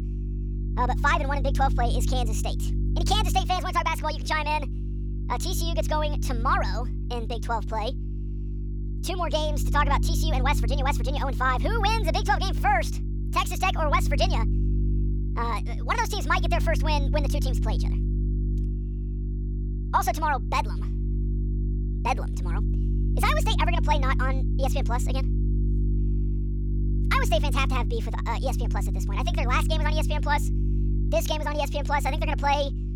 Uh, but 5 and 1 in Big 12 play is Kansas State. Any Kansas State fans want to talk basketball? You can chime in. Uh, TCU gets going tomorrow in Big 12 play. Two more games to talk about TCU and West Virginia. West Virginia 0 and 5. Who wins a Big 12 game first? Texas Tech or West Virginia? Uh, one of those teams might get their first win when the two teams play each other. Also, tomorrow, Bedlam. Bedlam tomorrow. Is Iowa State ever going to play not on? ESPN Plus again. Iowa State fans have to have beef with uh, ESPN Plus at this point. I think their last game was on ESPN Plus. This game was on ESPN Plus. I think they're going to play